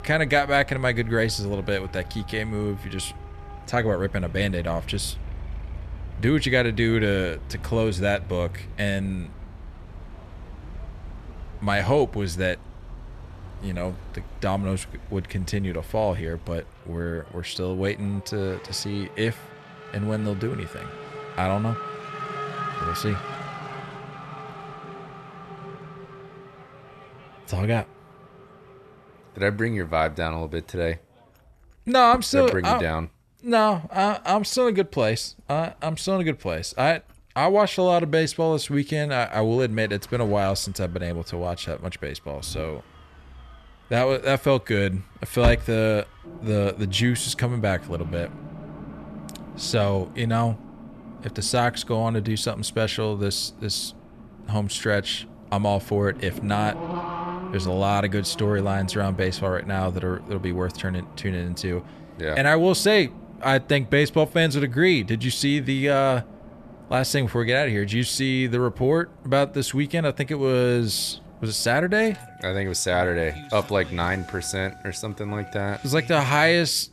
kind of got back into my good graces a little bit with that KK move. You just talk about ripping a Band-Aid off. Just do what you got to do to to close that book. And my hope was that you know the dominoes would continue to fall here, but we're we're still waiting to to see if and when they'll do anything. I don't know. We'll see. That's all I got. Did I bring your vibe down a little bit today? No, I'm still. I bring I'm, you down? No, I, I'm still in a good place. I, I'm still in a good place. I I watched a lot of baseball this weekend. I, I will admit it's been a while since I've been able to watch that much baseball. So that w- that felt good. I feel like the the the juice is coming back a little bit. So, you know, if the Sox go on to do something special this this home stretch, I'm all for it. If not there's a lot of good storylines around baseball right now that are that'll be worth turning tuning into. Yeah. And I will say, I think baseball fans would agree. Did you see the uh last thing before we get out of here? Did you see the report about this weekend? I think it was was it Saturday? I think it was Saturday. Up like nine percent or something like that. It was like the highest